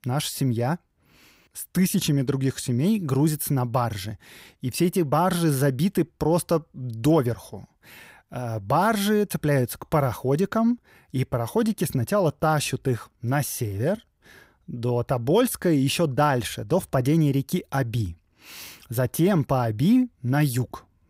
наша семья с тысячами других семей грузится на баржи. И все эти баржи забиты просто доверху. Баржи цепляются к пароходикам, и пароходики сначала тащут их на север, до Тобольска и еще дальше, до впадения реки Аби. Затем по Аби на юг,